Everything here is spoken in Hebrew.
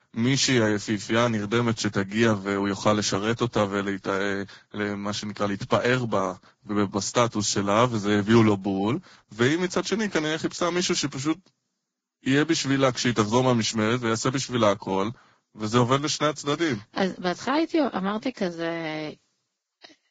מישהי היפיפייה הנרדמת שתגיע והוא יוכל לשרת אותה ומה ולהת... שנקרא להתפאר בה, ובסטטוס שלה, וזה הביאו לו בול, והיא מצד שני כנראה חיפשה מישהו שפשוט יהיה בשבילה כשהיא תחזור מהמשמרת ויעשה בשבילה הכל, וזה עובד לשני הצדדים. אז בהתחלה הייתי, אמרתי כזה...